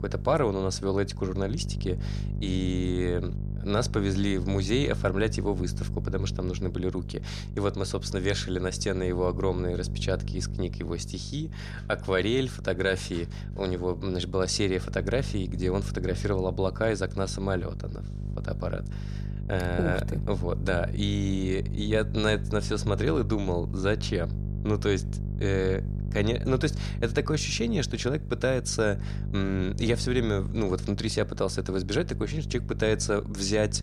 пара, он у нас вел этику журналистики, и нас повезли в музей оформлять его выставку, потому что там нужны были руки. И вот мы, собственно, вешали на стены его огромные распечатки из книг его стихи, акварель, фотографии. У него значит, была серия фотографий, где он фотографировал облака из окна самолета фотоаппарат. Ты. Э, вот, да. И, и я на это на все смотрел и думал, зачем? Ну, то есть... Э, коня- ну, то есть, это такое ощущение, что человек пытается, э, я все время, ну, вот внутри себя пытался этого избежать, такое ощущение, что человек пытается